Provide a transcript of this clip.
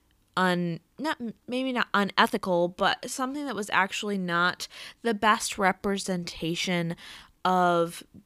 un- not, maybe not unethical, but something that was actually not the best representation of